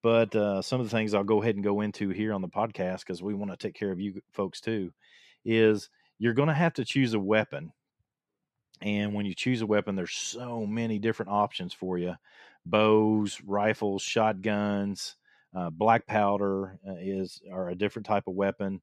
but uh, some of the things i'll go ahead and go into here on the podcast because we want to take care of you folks too is you're going to have to choose a weapon and when you choose a weapon there's so many different options for you bows rifles shotguns uh, black powder uh, is are a different type of weapon